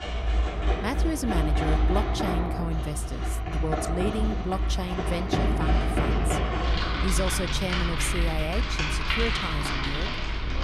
Matthew is a manager of Blockchain Co Investors, the world's leading blockchain venture fund of funds. He's also chairman of CAH and Securitize in Europe,